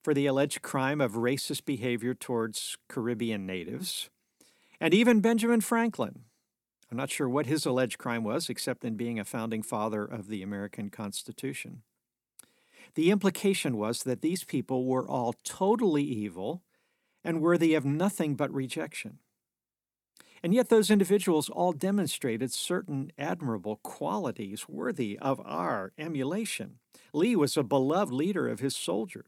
for the alleged crime of racist behavior towards Caribbean natives, and even Benjamin Franklin. I'm not sure what his alleged crime was, except in being a founding father of the American Constitution. The implication was that these people were all totally evil and worthy of nothing but rejection. And yet, those individuals all demonstrated certain admirable qualities worthy of our emulation. Lee was a beloved leader of his